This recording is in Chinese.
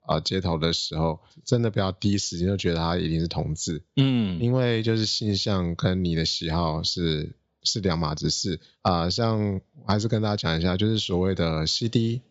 呃、街头的时候，真的不要第一时间就觉得他一定是同志，嗯，因为就是性向跟你的喜好是是两码子事啊。像还是跟大家讲一下，就是所谓的 CD，